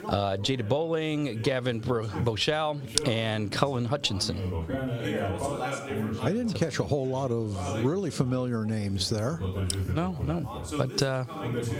uh, Jada Bowling, Gavin Bo- Bochelle, and Cullen Hutchinson. I didn't so, catch a whole lot of really familiar names there. No, no. But. Uh,